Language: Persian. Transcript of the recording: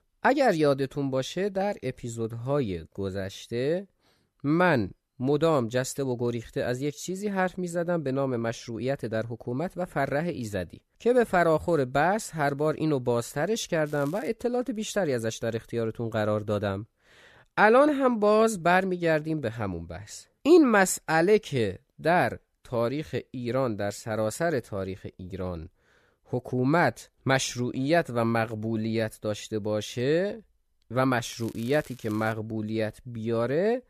اگر یادتون باشه در اپیزودهای گذشته من مدام جسته و گریخته از یک چیزی حرف می زدم به نام مشروعیت در حکومت و فرح ایزدی که به فراخور بس هر بار اینو بازترش کردم و اطلاعات بیشتری ازش در اختیارتون قرار دادم الان هم باز بر می گردیم به همون بحث این مسئله که در تاریخ ایران در سراسر تاریخ ایران حکومت مشروعیت و مقبولیت داشته باشه و مشروعیتی که مقبولیت بیاره